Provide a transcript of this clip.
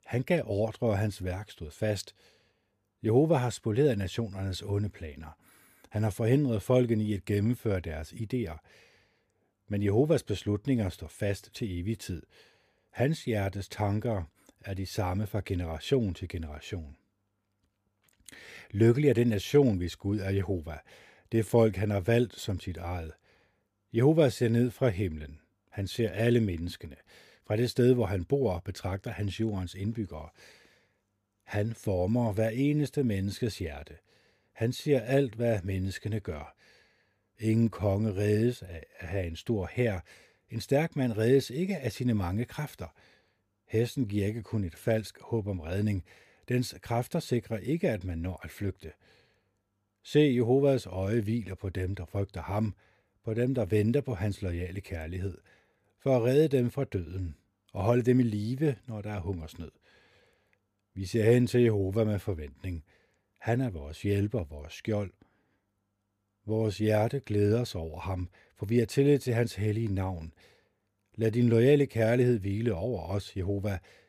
Han gav ordre, og hans værk stod fast. Jehova har spoleret nationernes onde planer. Han har forhindret folken i at gennemføre deres idéer. Men Jehovas beslutninger står fast til evig tid. Hans hjertes tanker er de samme fra generation til generation. Lykkelig er den nation, hvis Gud er Jehova. Det er folk, han har valgt som sit eget. Jehova ser ned fra himlen. Han ser alle menneskene. Fra det sted, hvor han bor, betragter han jordens indbyggere. Han former hver eneste menneskes hjerte. Han ser alt, hvad menneskene gør. Ingen konge reddes af at have en stor hær. En stærk mand redes ikke af sine mange kræfter. Hesten giver ikke kun et falsk håb om redning. Dens kræfter sikrer ikke, at man når at flygte. Se Jehovas øje hviler på dem, der frygter ham, på dem, der venter på hans lojale kærlighed, for at redde dem fra døden og holde dem i live, når der er hungersnød. Vi ser hen til Jehova med forventning. Han er vores hjælper, vores skjold. Vores hjerte glæder sig over ham, for vi er tillid til hans hellige navn. Lad din lojale kærlighed hvile over os, Jehova,